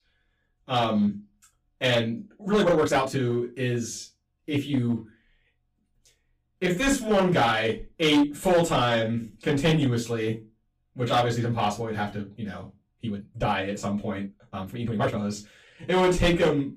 Um, and really what it works out to is if you, if this one guy ate full time continuously, which obviously is impossible, he'd have to, you know, he would die at some point. Um, from eating too many marshmallows, it would take him